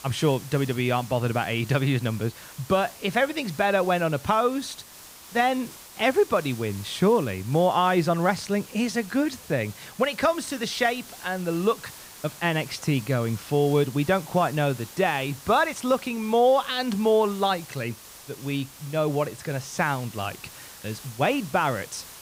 I'm sure WWE aren't bothered about AEW's numbers, but if everything's better when unopposed, then Everybody wins, surely. More eyes on wrestling is a good thing. When it comes to the shape and the look of NXT going forward, we don't quite know the day, but it's looking more and more likely that we know what it's going to sound like. As Wade Barrett